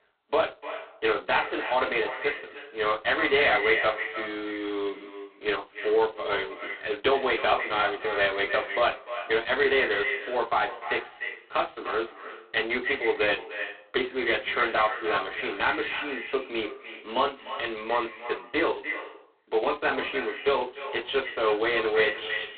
But, you know, that's an automated system. You know, every day I wake up to, you know, four, f- uh, don't wake up, not every single day I wake up, but, you know, every day there's four, five, six customers and new people that, basically get churned out through that machine. That machine took me months and months to build. But once that machine was built, it's just a way in which